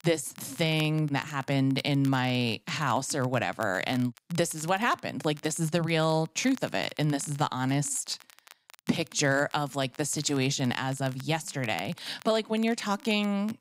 this thing that happened in my house, or whatever. And this is what happened. Like, this is the real truth of it. And this is the honest picture of like the situation as of yesterday. But, like, when you're talking